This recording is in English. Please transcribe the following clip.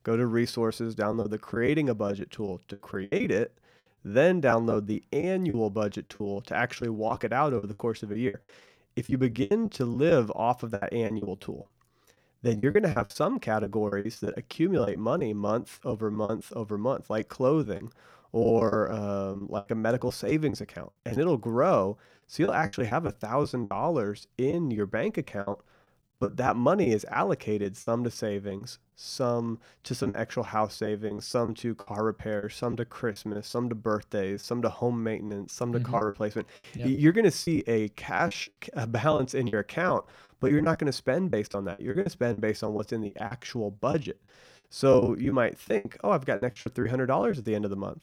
go to Resources, download the Creating a Budget tool to create it, then download the Annual Budget tool to actually walk it out over the course of a year. If you begin to live off of that annual tool, then you're gonna have some categories that accumulate money month over month over month, like clothing or um, like a medical savings account, and it'll grow. So you'll actually have $1,000 in your bank account. But that money is allocated some to savings, some to some actual house savings, some to car repairs, some to Christmas, some to birthdays, some to home maintenance, some to mm-hmm. car replacement. Yep. You're gonna see a cash balance in your account, but you're not gonna spend based on that. You're gonna spend based on what's in the actual budget. So you might think, oh, I've got an extra $300 at the end of the